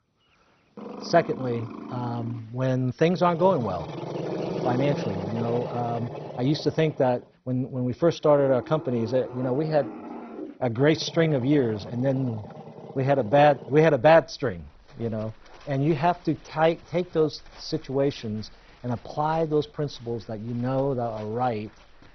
Secondly, um, when things aren't going well, financially you know um, i used to think that when, when we first started our companies uh, you know we had a great string of years and then we had a bad we had a bad string you know and you have to t- take those situations and apply those principles that you know that are right